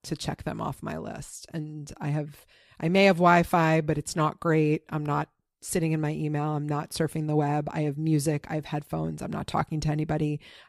to check them off my list and i have i may have wi-fi but it's not great i'm not sitting in my email i'm not surfing the web i have music i have headphones i'm not talking to anybody